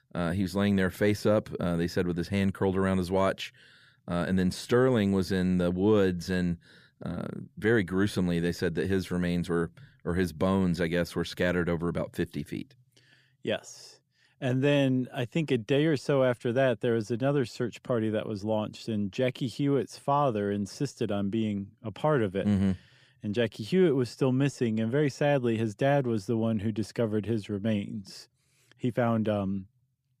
Uh, he was laying there, face up. Uh, they said with his hand curled around his watch, uh, and then Sterling was in the woods, and uh, very gruesomely, they said that his remains were, or his bones, I guess, were scattered over about fifty feet. Yes, and then I think a day or so after that, there was another search party that was launched, and Jackie Hewitt's father insisted on being a part of it, mm-hmm. and Jackie Hewitt was still missing, and very sadly, his dad was the one who discovered his remains. He found um